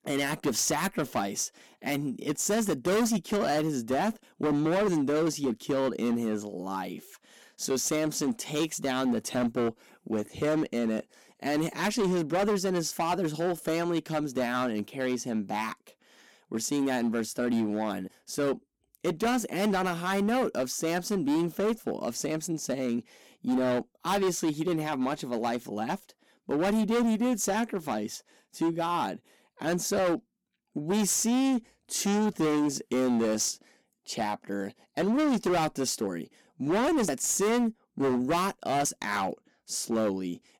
an act of sacrifice. And it says that those he killed at his death were more than those he had killed in his life so samson takes down the temple with him in it and actually his brothers and his father's whole family comes down and carries him back we're seeing that in verse 31 so it does end on a high note of samson being faithful of samson saying you know obviously he didn't have much of a life left but what he did he did sacrifice to god and so we see two things in this chapter and really throughout this story one is that sin will rot us out slowly.